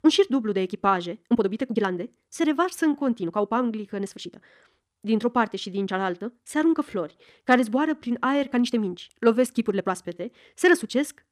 un șir dublu de echipaje, împodobite cu ghirlande, se revarsă în continuu ca o panglică nesfârșită. Dintr-o parte și din cealaltă se aruncă flori, care zboară prin aer ca niște mingi, lovesc chipurile proaspete, se răsucesc